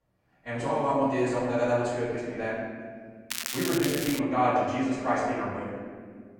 And we say, oh, well, I want this, I want that. that, that looks good, please give me that. We reduce the kingdom of God to Jesus Christ being our waiter.